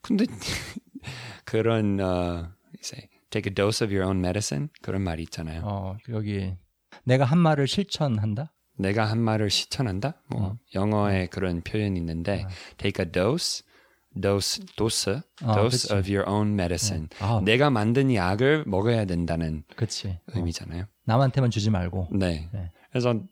근데, 그런, uh, take a dose of your own medicine? 그런 말이 있잖아요. 어, 여기, 내가 한 말을 실천한다? 내가 한 말을 실천한다뭐 어. 영어에 어. 그런 표현이 있는데 어. take a dose dose tose 어, dose of your own medicine. 네. 어. 내가 만든 약을 먹어야 된다는 그치. 의미잖아요 어. 남한테만 주지 말고. 네. 네. 그래서